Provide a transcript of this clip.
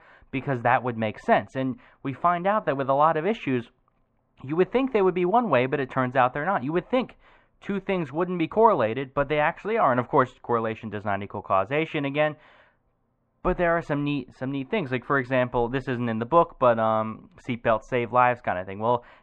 because that would make sense. And we find out that with a lot of issues, you would think they would be one way, but it turns out they're not. You would think two things wouldn't be correlated, but they actually are. And of course, correlation does not equal causation. Again, but there are some neat some neat things. Like for example, this isn't in the book, but um, seatbelts save lives, kind of thing. Well,